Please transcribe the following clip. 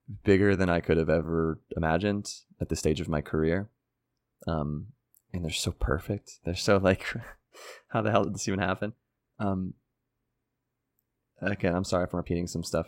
bigger than I could have ever imagined at this stage of my career. Um and they're so perfect. They're so like how the hell did this even happen? Um again, I'm sorry if I'm repeating some